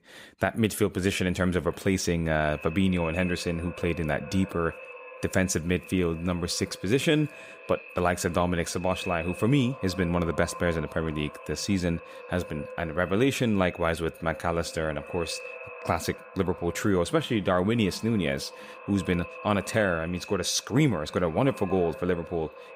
that midfield position in terms of replacing uh, Fabinho and Henderson, who played in that deeper. Defensive midfield number six position. But the likes of Dominic Saboshli, who for me has been one of the best players in the Premier League this season has been a revelation. Likewise with McAllister and of course the classic Liverpool trio, especially Darwinius Nunez, who's been on a terror. I mean scored a screamer, scored a wonderful goal for Liverpool